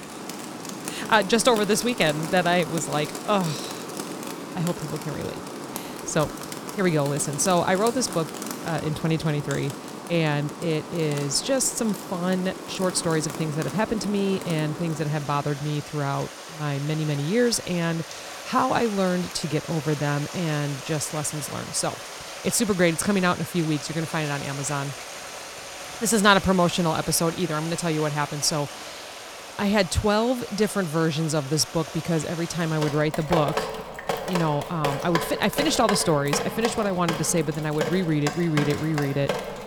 uh, just over this weekend that I was like, oh, I hope people can relate. So here we go. Listen. So I wrote this book. Uh, in 2023. And it is just some fun short stories of things that have happened to me and things that have bothered me throughout my many, many years and how I learned to get over them and just lessons learned. So it's super great. It's coming out in a few weeks. You're going to find it on Amazon. This is not a promotional episode either. I'm going to tell you what happened. So I had 12 different versions of this book because every time I would write the book, you know um, i would fit, i finished all the stories i finished what i wanted to say but then i would reread it reread it reread it